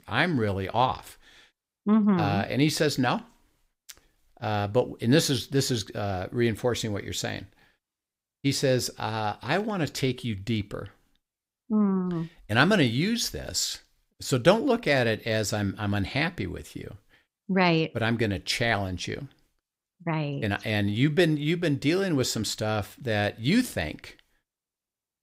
I'm really off." Mm-hmm. Uh, and he says, "No," uh, but and this is this is uh, reinforcing what you're saying. He says uh, I want to take you deeper mm. and I'm gonna use this so don't look at it as'm I'm, I'm unhappy with you right but I'm gonna challenge you right and, and you've been you've been dealing with some stuff that you think